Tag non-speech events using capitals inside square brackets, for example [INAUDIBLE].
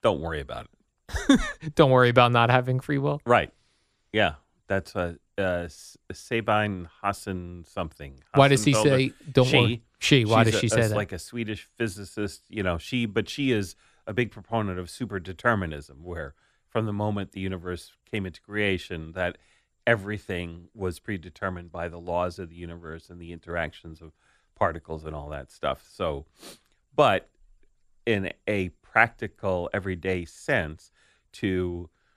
don't worry about it. [LAUGHS] don't worry about not having free will right yeah, that's a, a, a Sabine Hassan something. Hassan why does he Belver. say don't she worry. she why does a, she say a, that? like a Swedish physicist you know she but she is a big proponent of super determinism where from the moment the universe came into creation that everything was predetermined by the laws of the universe and the interactions of Particles and all that stuff. So, but in a practical, everyday sense, to